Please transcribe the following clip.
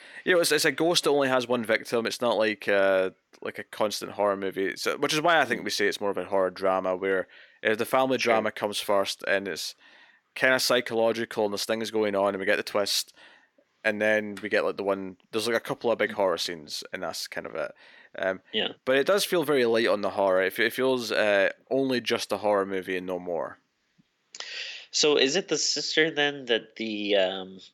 you know, it's, it's a ghost that only has one victim. It's not like a, like a constant horror movie, a, which is why I think we say it's more of a horror drama where you know, the family sure. drama comes first, and it's kind of psychological, and this thing is going on, and we get the twist, and then we get like the one. There's like a couple of big mm-hmm. horror scenes, and that's kind of it. Um, yeah. But it does feel very light on the horror. It, it feels uh, only just a horror movie and no more. So is it the sister then that the? Um...